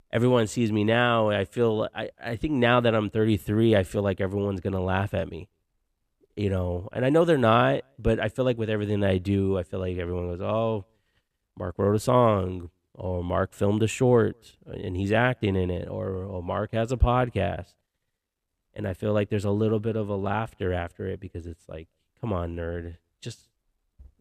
Everyone sees me now. I feel, I, I think now that I'm 33, I feel like everyone's going to laugh at me, you know, and I know they're not, but I feel like with everything that I do, I feel like everyone goes, oh, Mark wrote a song or oh, mark filmed a short and he's acting in it or, or mark has a podcast and i feel like there's a little bit of a laughter after it because it's like come on nerd just